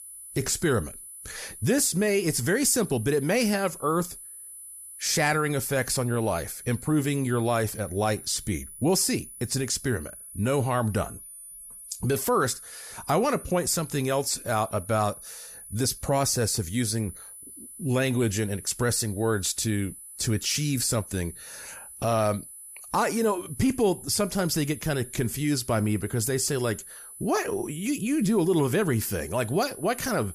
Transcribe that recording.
experiment. This may, it's very simple, but it may have earth shattering effects on your life, improving your life at light speed. We'll see. It's an experiment. No harm done. But first, I want to point something else out about this process of using language and expressing words to to achieve something um, I you know people sometimes they get kind of confused by me because they say like what you you do a little of everything like what what kind of